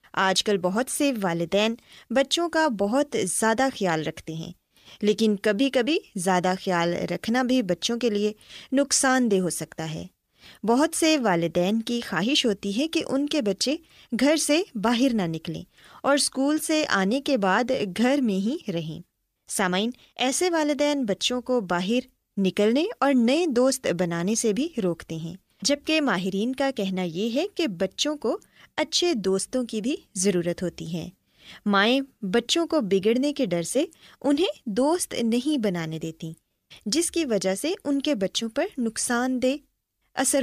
آج کل بہت سے والدین بچوں کا بہت زیادہ خیال رکھتے ہیں لیکن کبھی کبھی زیادہ خیال رکھنا بھی بچوں کے لیے نقصان دہ ہو سکتا ہے بہت سے والدین کی خواہش ہوتی ہے کہ ان کے بچے گھر سے باہر نہ نکلیں اور اسکول سے آنے کے بعد گھر میں ہی رہیں سامعین ایسے والدین بچوں کو باہر نکلنے اور نئے دوست بنانے سے بھی روکتے ہیں جبکہ ماہرین کا کہنا یہ ہے کہ بچوں کو اچھے دوستوں کی بھی ضرورت ہوتی ہے مائیں بچوں کو بگڑنے کے ڈر سے انہیں دوست نہیں بنانے دیتی جس کی وجہ سے ان کے بچوں پر نقصان دہ